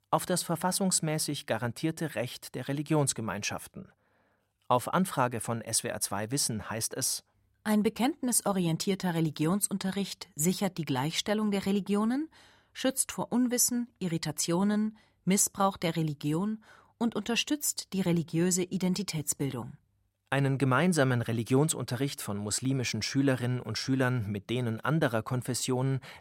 auf das verfassungsmäßig garantierte Recht der Religionsgemeinschaften. Auf Anfrage von SWR 2 Wissen heißt es Ein bekenntnisorientierter Religionsunterricht sichert die Gleichstellung der Religionen, schützt vor Unwissen, Irritationen, Missbrauch der Religion und unterstützt die religiöse Identitätsbildung. Einen gemeinsamen Religionsunterricht von muslimischen Schülerinnen und Schülern mit denen anderer Konfessionen